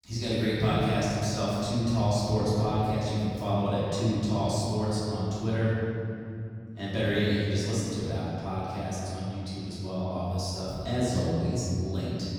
He's got a great podcast himself, Two Tall Sports Podcast. You can follow it at Two Tall Sports on Twitter. And better yet, you can just listen to it, Apple Podcasts. It's on YouTube as well. All this stuff, as always, linked